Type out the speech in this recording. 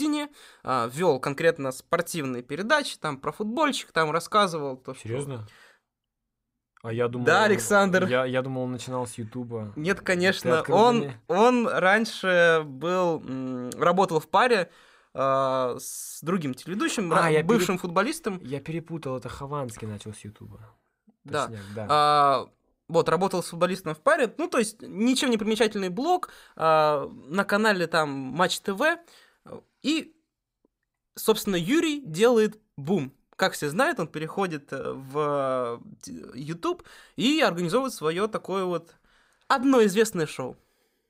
а, вел конкретно спортивные передачи, там про футбольщик там рассказывал то что. Серьезно? Что-то. А я думал, да, Александр. Я я думал, он начинал с Ютуба. Нет, конечно, он меня? он раньше был работал в паре а, с другим телеведущим, а, ран... я бывшим переп... футболистом. Я перепутал, это Хованский начал с Ютуба. Да. да. А, вот работал с футболистом в паре, ну то есть ничем не примечательный блог а, на канале там Матч ТВ и, собственно, Юрий делает бум как все знают, он переходит в YouTube и организовывает свое такое вот одно известное шоу.